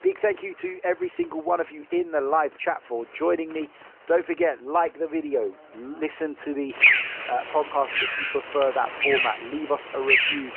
Big thank you to every single one of you in the live chat for joining me. Don't forget, like the video, listen to the uh, podcast if you prefer that format. Leave us a review